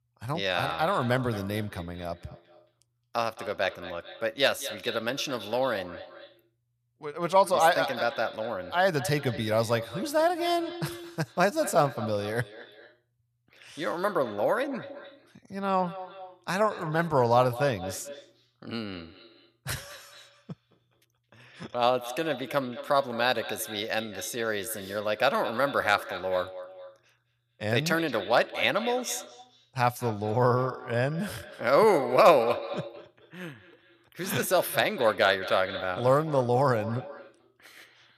I don't. Yeah, I, I don't remember the name coming up. I'll have to go back and look. But yes, we get a mention of Lauren. Which also, I'm thinking I, about that Lauren. I had to take a beat. I was like, who's that again? Why does that sound familiar? You don't remember Lauren? You know, I don't remember a lot of things. Mm. Well, it's going to become problematic as we end the series, and you're like, I don't remember half the lore. N? They turn into what animals? Half the lore in. Oh, whoa! Who's this fangor guy you're talking about? Learn the lore